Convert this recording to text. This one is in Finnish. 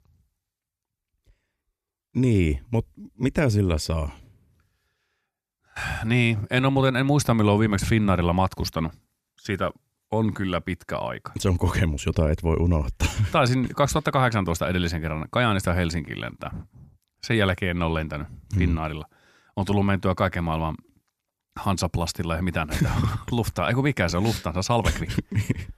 Niin, mutta mitä sillä saa? Niin, en, muuten, en muista milloin viimeksi Finnarilla matkustanut. Siitä on kyllä pitkä aika. Se on kokemus, jota et voi unohtaa. Taisin 2018 edellisen kerran Kajaanista Helsinkiin lentää. Sen jälkeen en ole lentänyt Finnaarilla. Hmm. On tullut mentyä kaiken maailman Hansaplastilla ja mitä näitä luhtaa. Eikö mikä se on Se Salvekri.